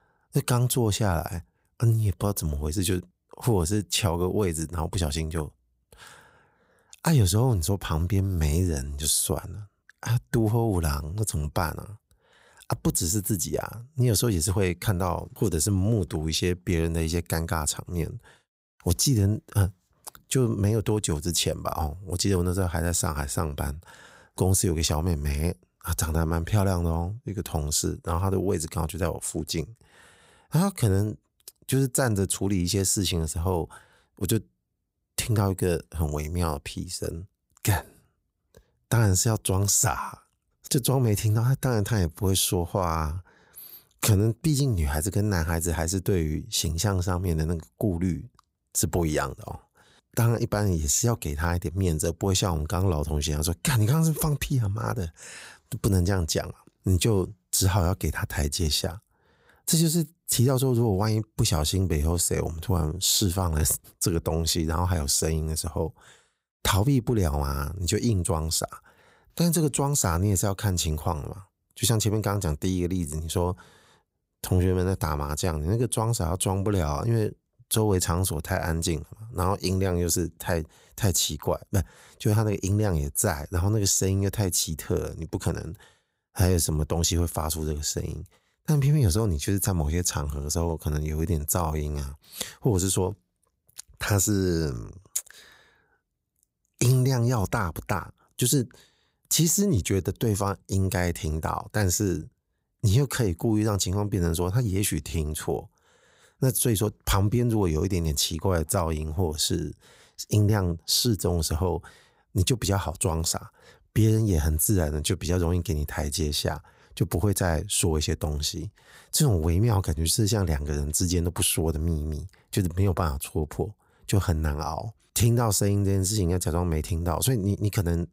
那刚坐下来，啊，你也不知道怎么回事，就或者是瞧个位置，然后不小心就……啊，有时候你说旁边没人就算了，啊，独喝五郎那怎么办呢、啊？”啊，不只是自己啊，你有时候也是会看到或者是目睹一些别人的一些尴尬场面。我记得，嗯、呃，就没有多久之前吧，哦，我记得我那时候还在上海上班，公司有个小妹妹啊，长得还蛮漂亮的哦，一个同事，然后她的位置刚好就在我附近，然后可能就是站着处理一些事情的时候，我就听到一个很微妙的屁声，干，当然是要装傻。就装没听到，他当然他也不会说话啊。可能毕竟女孩子跟男孩子还是对于形象上面的那个顾虑是不一样的哦。当然，一般也是要给他一点面子，不会像我们刚刚老同学一样说：“干你刚刚是放屁啊，妈的，不能这样讲、啊、你就只好要给他台阶下。这就是提到说，如果万一不小心背后谁，我们突然释放了这个东西，然后还有声音的时候，逃避不了啊，你就硬装傻。但是这个装傻你也是要看情况的嘛，就像前面刚刚讲第一个例子，你说同学们在打麻将，你那个装傻要装不了，因为周围场所太安静了，然后音量又是太太奇怪，不是，就他那个音量也在，然后那个声音又太奇特你不可能还有什么东西会发出这个声音。但偏偏有时候你就是在某些场合的时候，可能有一点噪音啊，或者是说他是音量要大不大，就是。其实你觉得对方应该听到，但是你又可以故意让情况变成说他也许听错。那所以说，旁边如果有一点点奇怪的噪音，或者是音量适中的时候，你就比较好装傻，别人也很自然的就比较容易给你台阶下，就不会再说一些东西。这种微妙感觉是像两个人之间都不说的秘密，就是没有办法戳破，就很难熬。听到声音这件事情，要假装没听到，所以你你可能